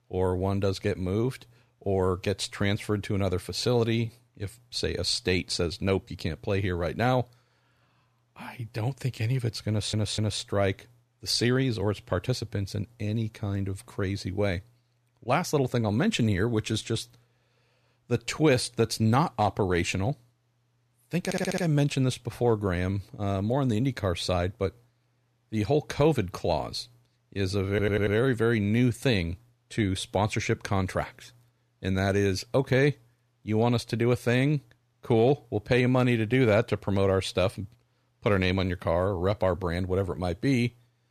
or one does get moved, or gets transferred to another facility, if, say, a state says, nope, you can't play here right now, I don't think any of it's going to strike the series or its participants in any kind of crazy way. Last little thing I'll mention here, which is just the twist that's not operational. I think I mentioned this before, Graham, uh, more on the IndyCar side, but the whole COVID clause. Is a very, very new thing to sponsorship contracts. And that is, okay, you want us to do a thing? Cool. We'll pay you money to do that, to promote our stuff, and put our name on your car, or rep our brand, whatever it might be.